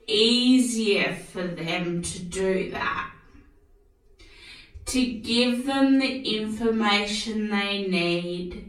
easier for them to do that, to give them the information they need,